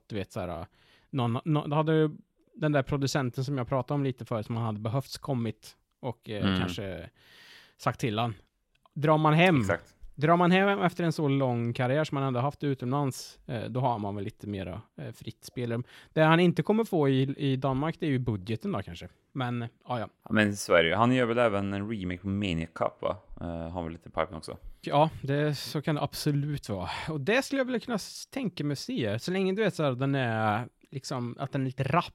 vet så här, någon, någon hade, den där producenten som jag pratade om lite förut, som han hade behövt kommit och eh, mm. kanske sagt till han. Drar man hem, Exakt. drar man hem efter en så lång karriär som man ändå haft utomlands, eh, då har man väl lite mer eh, fritt spelrum. Det han inte kommer få i, i Danmark, det är ju budgeten då kanske. Men ja, ah, ja. Men så är det ju. Han gör väl även en remake, på Cup, va? Eh, har väl lite i också. Ja, det så kan det absolut vara. Och det skulle jag vilja kunna tänka mig se. Så länge du vet så här, den är liksom att den är lite